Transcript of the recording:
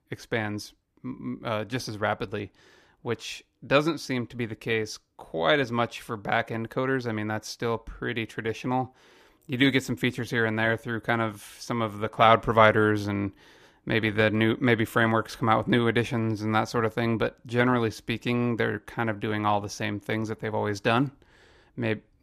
expands uh, just as rapidly which doesn't seem to be the case quite as much for back end coders i mean that's still pretty traditional you do get some features here and there through kind of some of the cloud providers and maybe the new maybe frameworks come out with new additions and that sort of thing but generally speaking they're kind of doing all the same things that they've always done maybe